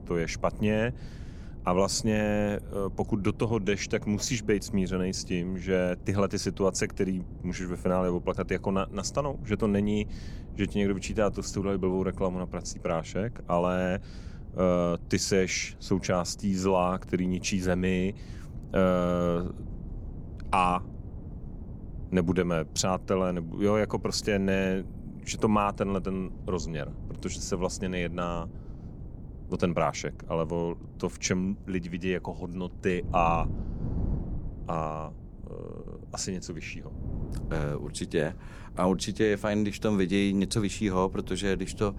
to je špatně. A vlastně, pokud do toho jdeš, tak musíš být smířený s tím, že tyhle ty situace, které můžeš ve finále oplakat, jako na, nastanou. Že to není, že ti někdo vyčítá, to jste udali blbou reklamu na prací prášek, ale uh, ty seš součástí zla, který ničí zemi. Uh, a nebudeme přátelé. Nebo, jo, jako prostě ne, že to má tenhle ten rozměr, protože se vlastně nejedná, o ten prášek, ale o to, v čem lidi vidí jako hodnoty a, a e, asi něco vyššího. E, určitě. A určitě je fajn, když tom vidějí něco vyššího, protože když to,